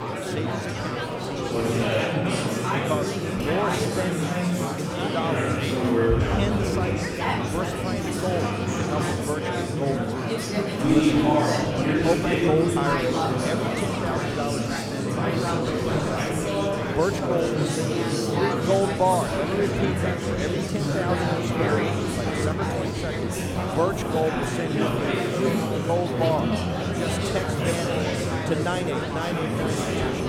your savings account continues to lose value because more spending weakens the dollar. Now, end the cycle. Diversify into gold with the help of Birch Gold Group. And listen when you open a gold IRA for every $10,000 you spend by December 22nd, Birch Gold will send you a free gold bar. Let me repeat that. For every 10,000 you spend by December 22nd, Birch Gold will send you a free gold bar. Just text Bannon to 989898 to ch-